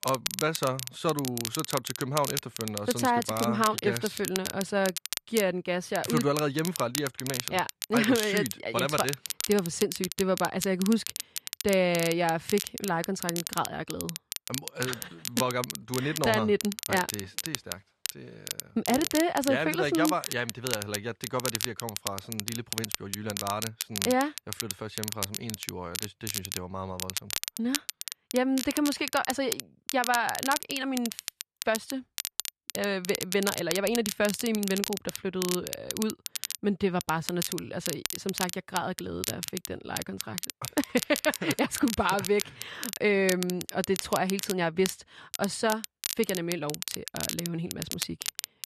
Og hvad så? Så, du, så tager du til København efterfølgende? Så og så tager jeg til bare København efterfølgende, og så giver jeg den gas. Jeg Flyttede ud... du allerede hjemmefra lige efter gymnasiet? Ja. Ej, det var sygt. jeg, jeg, Hvordan jeg var tror, det? Jeg, det var for sindssygt. Det var bare, altså jeg kan huske, da jeg fik lejekontrakten, græd jeg glæde. Du er 19 år Der er 19, år. ja. Nej, det, er, det er stærkt. Det... Er det det? Altså, ja, jeg men, sådan... jeg var, ja men det ved jeg heller ikke. Det kan godt være, at det er, fordi jeg kommer fra sådan en lille provinsby i Jylland Varde. Ja. Jeg flyttede først hjemmefra som 21-årig, og det, det synes jeg, det var meget, meget voldsomt. Ja, det kan måske godt... Altså, jeg, jeg var nok en af mine første øh, venner, eller jeg var en af de første i min vennegruppe, der flyttede øh, ud. Men det var bare så naturligt. Altså, som sagt, jeg græd og glædede, da jeg fik den lejekontrakt. jeg skulle bare væk. Øhm, og det tror jeg hele tiden, jeg har vidst. Og så fik jeg nemlig lov til at lave en hel masse musik.